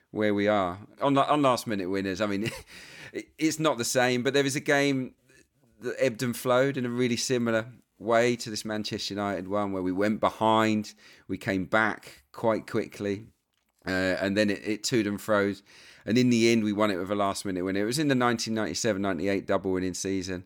where we are. On, on last-minute winners, I mean, it's not the same, but there is a game that ebbed and flowed in a really similar way to this Manchester United one where we went behind, we came back quite quickly, uh, and then it toed and froze. And in the end, we won it with a last-minute winner. It was in the 1997-98 double-winning season,